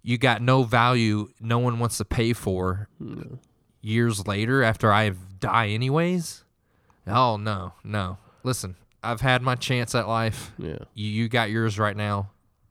you got no value. No one wants to pay for no. years later after I die, anyways. Oh, no, no. Listen, I've had my chance at life. Yeah, You, you got yours right now.